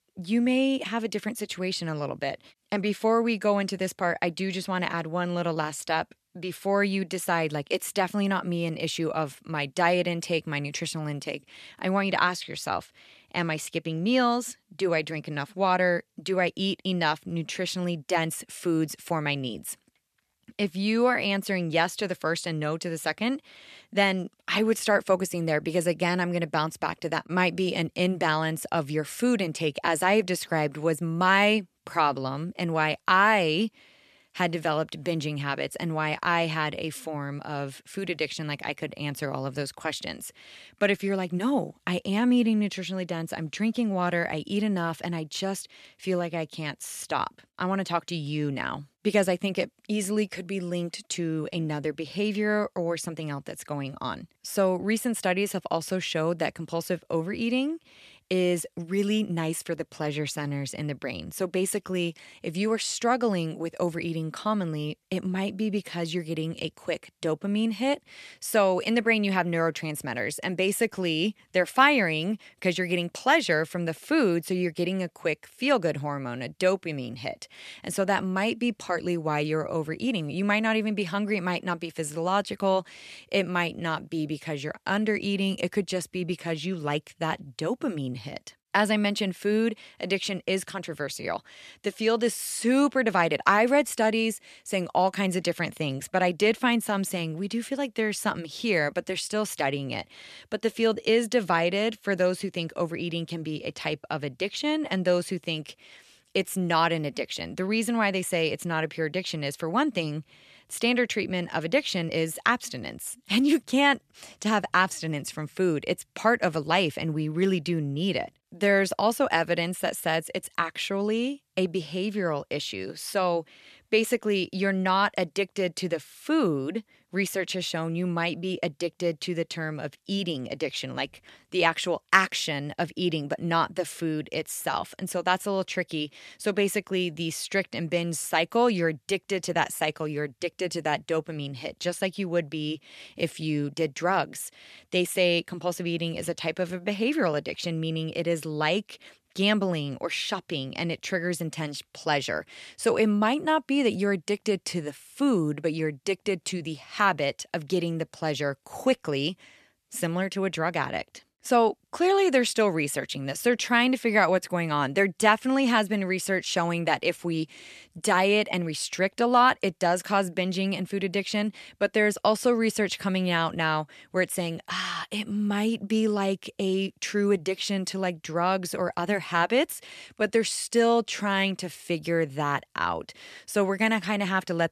you may have a different situation a little bit and before we go into this part i do just want to add one little last step before you decide, like it's definitely not me an issue of my diet intake, my nutritional intake, I want you to ask yourself Am I skipping meals? Do I drink enough water? Do I eat enough nutritionally dense foods for my needs? If you are answering yes to the first and no to the second, then I would start focusing there because again, I'm going to bounce back to that might be an imbalance of your food intake, as I have described, was my problem and why I. Had developed binging habits and why I had a form of food addiction, like I could answer all of those questions. But if you're like, no, I am eating nutritionally dense, I'm drinking water, I eat enough, and I just feel like I can't stop, I wanna to talk to you now because I think it easily could be linked to another behavior or something else that's going on. So, recent studies have also showed that compulsive overeating is really nice for the pleasure centers in the brain. So basically, if you are struggling with overeating commonly, it might be because you're getting a quick dopamine hit. So in the brain you have neurotransmitters and basically they're firing because you're getting pleasure from the food, so you're getting a quick feel good hormone, a dopamine hit. And so that might be partly why you're overeating. You might not even be hungry, it might not be physiological. It might not be because you're undereating. It could just be because you like that dopamine Hit. As I mentioned, food addiction is controversial. The field is super divided. I read studies saying all kinds of different things, but I did find some saying we do feel like there's something here, but they're still studying it. But the field is divided for those who think overeating can be a type of addiction and those who think it's not an addiction. The reason why they say it's not a pure addiction is for one thing, Standard treatment of addiction is abstinence and you can't to have abstinence from food. It's part of a life and we really do need it. There's also evidence that says it's actually a behavioral issue. So Basically, you're not addicted to the food. Research has shown you might be addicted to the term of eating addiction, like the actual action of eating, but not the food itself. And so that's a little tricky. So, basically, the strict and binge cycle, you're addicted to that cycle. You're addicted to that dopamine hit, just like you would be if you did drugs. They say compulsive eating is a type of a behavioral addiction, meaning it is like. Gambling or shopping, and it triggers intense pleasure. So it might not be that you're addicted to the food, but you're addicted to the habit of getting the pleasure quickly, similar to a drug addict. So clearly, they're still researching this. They're trying to figure out what's going on. There definitely has been research showing that if we diet and restrict a lot, it does cause binging and food addiction. But there's also research coming out now where it's saying, ah, it might be like a true addiction to like drugs or other habits, but they're still trying to figure that out. So we're going to kind of have to